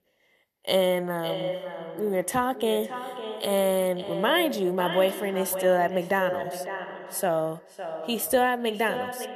And, um, we were talking and remind you my boyfriend is still at mcdonald's so he's still at mcdonald's